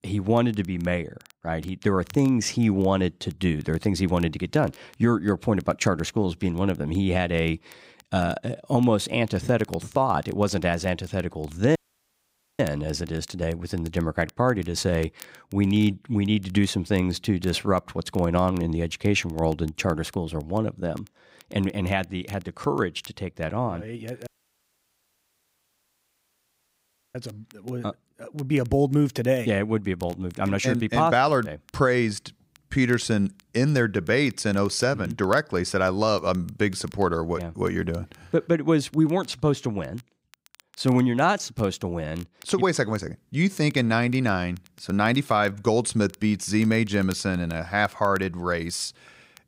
he wanted to be mayor right he there are things he wanted to do there are things he wanted to get done your your point about charter schools being one of them he had a. Uh, almost antithetical thought. It wasn't as antithetical then as it is today within the Democratic Party to say we need we need to do some things to disrupt what's going on in the education world, and charter schools are one of them. And, and had the had the courage to take that on. Yeah, that's a, would, uh, that would be a bold move today. Yeah, it would be a bold move. I'm not sure and, it'd be and possible. And Ballard today. praised Peterson in their debates in '07. Mm-hmm. Directly said, "I love. I'm a big supporter of what yeah. what you're doing." But but it was we weren't supposed to win. So, when you're not supposed to win. So, wait a second, wait a second. You think in 99, so 95, Goldsmith beats Z Mae Jemison in a half hearted race.